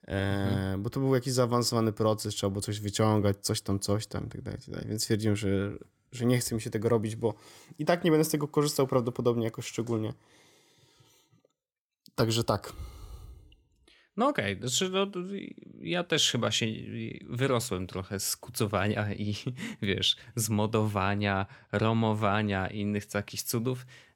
E, hmm. Bo to był jakiś zaawansowany proces, trzeba było coś wyciągać, coś tam, coś tam, itd. Tak tak Więc stwierdziłem, że, że nie chce mi się tego robić, bo i tak nie będę z tego korzystał prawdopodobnie jako szczególnie. Także tak. No okej, okay. znaczy, no, ja też chyba się wyrosłem trochę z kucowania i wiesz, zmodowania, romowania, i innych takich cudów.